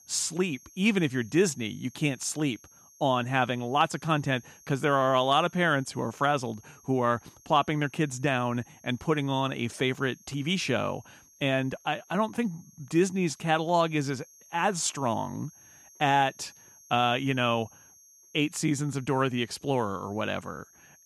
sleep even if you're disney you can't sleep on having lots of content because there are a lot of parents who are frazzled who are plopping their kids down and putting on a favorite tv show and i, I don't think disney's catalog is as, as strong at uh you know eight seasons of dora the explorer or whatever